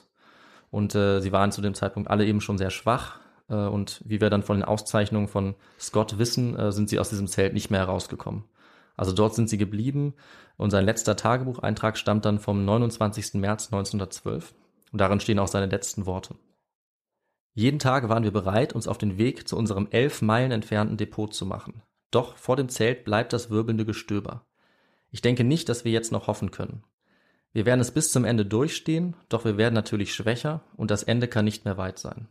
und äh, sie waren zu dem Zeitpunkt alle eben schon sehr schwach und wie wir dann von den Auszeichnungen von Scott wissen äh, sind sie aus diesem Zelt nicht mehr herausgekommen also dort sind sie geblieben und sein letzter Tagebucheintrag stammt dann vom 29. März 1912 und darin stehen auch seine letzten Worte jeden Tag waren wir bereit uns auf den Weg zu unserem elf Meilen entfernten Depot zu machen doch vor dem Zelt bleibt das wirbelnde Gestöber. Ich denke nicht, dass wir jetzt noch hoffen können. Wir werden es bis zum Ende durchstehen, doch wir werden natürlich schwächer und das Ende kann nicht mehr weit sein.